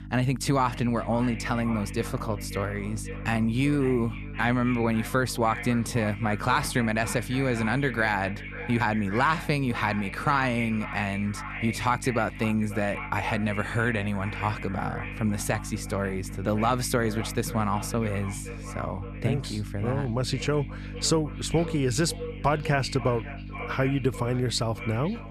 And I think too often we're only telling those difficult stories. And you, I remember when you first walked into my classroom at SFU as an undergrad you had me laughing you had me crying and you talked about things that i had never heard anyone talk about from the sexy stories to the love stories which this one also is so thank Thanks. you for that oh messy cho so smokey is this podcast about how you define yourself now